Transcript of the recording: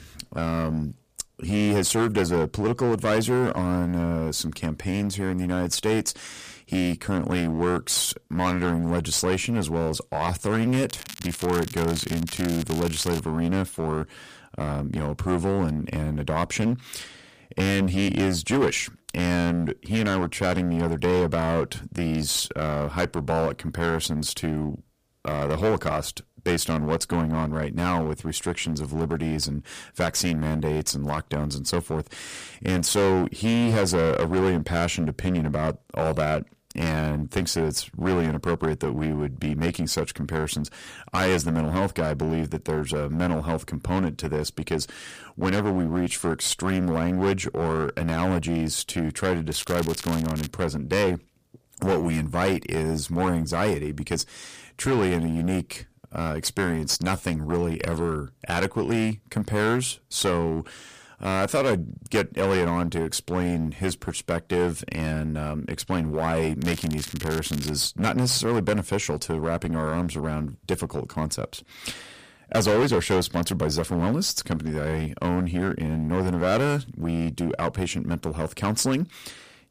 he has served as a political advisor on uh, some campaigns here in the United States. He currently works monitoring legislation as well as authoring it before it goes into the legislative arena for um, you know, approval and, and adoption. And he is Jewish. And he and I were chatting the other day about these uh, hyperbolic comparisons to uh, the Holocaust based on what's going on right now with restrictions of liberties and vaccine mandates and lockdowns and so forth. And so he has a, a really impassioned opinion about all that. And thinks that it's really inappropriate that we would be making such comparisons. I, as the mental health guy, believe that there's a mental health component to this because whenever we reach for extreme language or analogies to try to describe what's going on in present day, what we invite is more anxiety because, truly, in a unique uh, experience, nothing really ever adequately compares. So, uh, I thought I'd get Elliot on to explain his perspective and um, explain why making these comparisons is not necessarily beneficial to wrapping our arms around difficult concepts. As always, our show is sponsored by Zephyr Wellness, it's a company that I own here in Northern Nevada. We do outpatient mental health counseling.